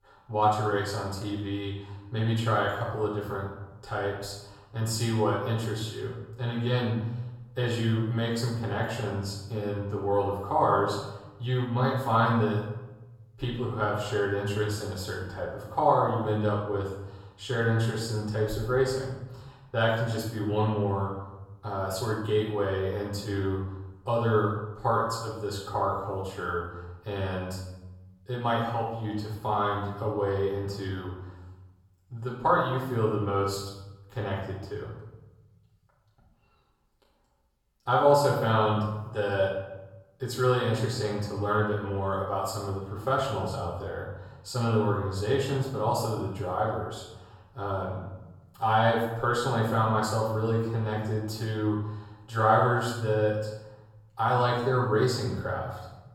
watch a race on TV, maybe try a couple of different types and see what interests you. And again, as you make some connections in the world of cars, you might find that people who have shared interests in a certain type of car, you end up with shared interests in types of racing. That can just be one more uh, sort of gateway into other parts of this car culture. And it might help you to find a way into the part you feel the most connected to. I've also found that it's really interesting to learn a bit more about some of the professionals out there, some of the organizations, but also the drivers. Um, I've personally found myself really connected to drivers that I like their racing craft.